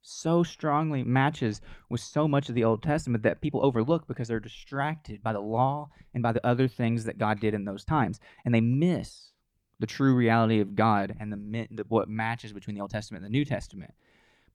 so strongly matches with so much of the Old Testament that people overlook because they're distracted by the law and by the other things that God did in those times. And they miss the true reality of God and the, what matches between the Old Testament and the New Testament.